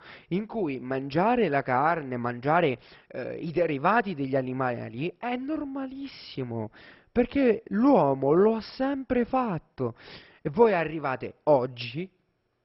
in cui mangiare la carne, mangiare eh, i derivati degli animali è normalissimo, perché l'uomo lo ha sempre fatto. E voi arrivate oggi,